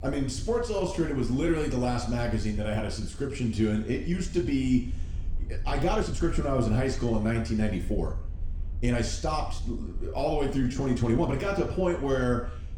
I mean, Sports Illustrated was literally the last magazine that I had a subscription to. And it used to be. I got a subscription when I was in high school in 1994. And I stopped all the way through 2021. But it got to a point where.